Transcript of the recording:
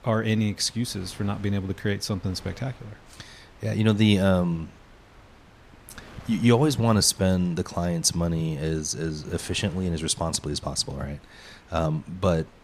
are any excuses for not being able to create something spectacular. Yeah. You know, the, um, you always want to spend the client's money as, as efficiently and as responsibly as possible right um, but